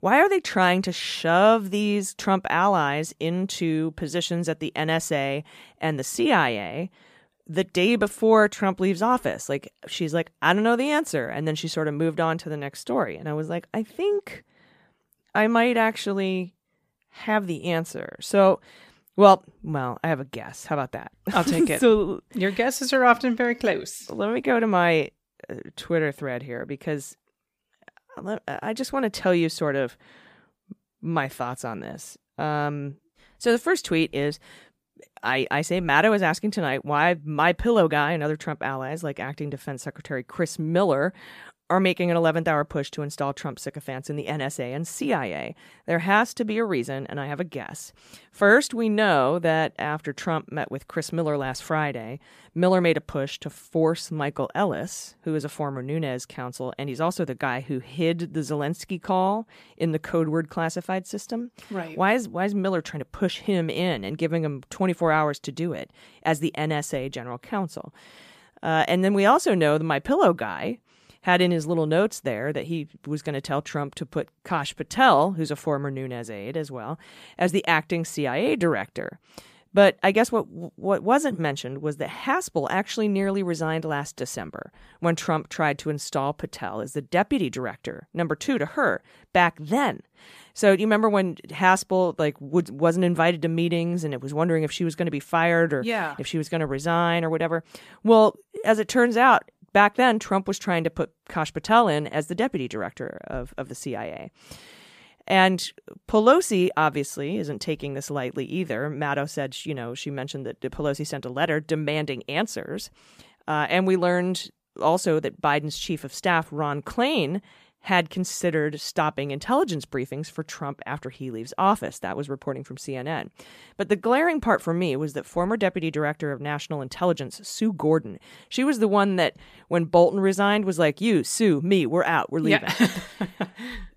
Why are they trying to shove these Trump allies into positions at the NSA and the CIA the day before Trump leaves office?" Like she's like, "I don't know the answer," and then she sort of moved on to the next story, and I was like, "I think." I might actually have the answer. So, well, well, I have a guess. How about that? I'll take it. so, your guesses are often very close. Let me go to my uh, Twitter thread here because I just want to tell you sort of my thoughts on this. Um, so, the first tweet is: I I say Matto is asking tonight why my pillow guy and other Trump allies like Acting Defense Secretary Chris Miller. Are making an eleventh-hour push to install Trump sycophants in the NSA and CIA. There has to be a reason, and I have a guess. First, we know that after Trump met with Chris Miller last Friday, Miller made a push to force Michael Ellis, who is a former Nunes counsel, and he's also the guy who hid the Zelensky call in the code word classified system. Right. Why is Why is Miller trying to push him in and giving him twenty four hours to do it as the NSA general counsel? Uh, and then we also know the My Pillow guy had in his little notes there that he was going to tell Trump to put Kash Patel, who's a former Nunes aide as well, as the acting CIA director but i guess what what wasn't mentioned was that haspel actually nearly resigned last december when trump tried to install patel as the deputy director number two to her back then so do you remember when haspel like would, wasn't invited to meetings and it was wondering if she was going to be fired or yeah. if she was going to resign or whatever well as it turns out back then trump was trying to put kash patel in as the deputy director of, of the cia and pelosi obviously isn't taking this lightly either. maddow said, you know, she mentioned that pelosi sent a letter demanding answers. Uh, and we learned also that biden's chief of staff, ron klein, had considered stopping intelligence briefings for trump after he leaves office. that was reporting from cnn. but the glaring part for me was that former deputy director of national intelligence, sue gordon, she was the one that, when bolton resigned, was like, you, sue, me, we're out, we're leaving. Yeah.